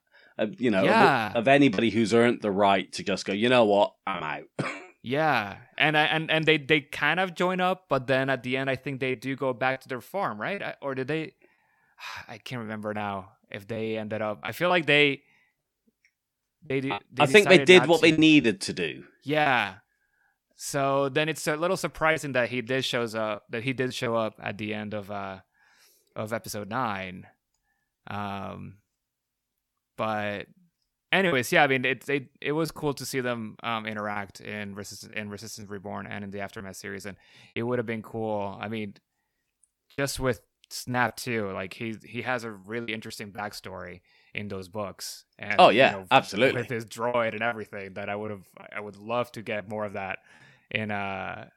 Of, you know yeah. of, of anybody who's earned the right to just go you know what i'm out yeah and, and and they they kind of join up but then at the end i think they do go back to their farm right or did they i can't remember now if they ended up i feel like they, they, they I, I think they did what to. they needed to do yeah so then it's a little surprising that he did shows up that he did show up at the end of uh of episode nine um but, anyways, yeah, I mean, it it, it was cool to see them um, interact in Resist- in Resistance Reborn and in the Aftermath series, and it would have been cool. I mean, just with Snap too, like he he has a really interesting backstory in those books. And, oh yeah, you know, absolutely with his droid and everything. That I would have, I would love to get more of that in